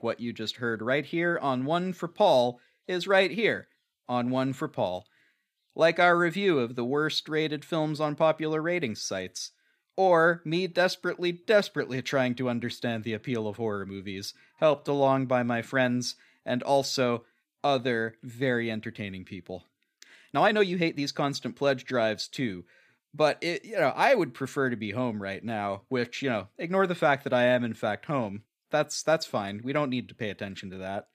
what you just heard right here on One for Paul is right here on One for Paul. Like our review of the worst rated films on popular ratings sites. Or me desperately, desperately trying to understand the appeal of horror movies, helped along by my friends and also other very entertaining people. Now, I know you hate these constant pledge drives too. But, it, you know, I would prefer to be home right now, which, you know, ignore the fact that I am, in fact, home. That's that's fine. We don't need to pay attention to that.